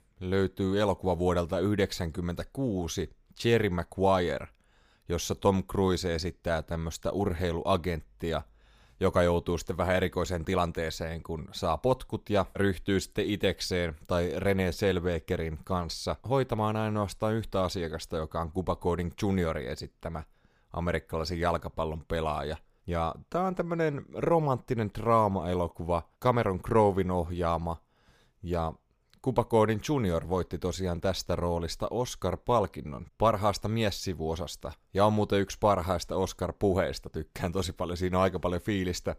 löytyy elokuva vuodelta 1996 Jerry Maguire, jossa Tom Cruise esittää tämmöistä urheiluagenttia, joka joutuu sitten vähän erikoiseen tilanteeseen, kun saa potkut ja ryhtyy sitten itekseen tai René Selvakerin kanssa hoitamaan ainoastaan yhtä asiakasta, joka on Cuba Coding Jr. esittämä amerikkalaisen jalkapallon pelaaja. Ja tämä on tämmöinen romanttinen draama-elokuva, Cameron Crowvin ohjaama, ja Kupakoodin Junior voitti tosiaan tästä roolista Oscar-palkinnon. Parhaasta miessivuosasta. Ja on muuten yksi parhaista oscar puheista Tykkään tosi paljon, siinä on aika paljon fiilistä.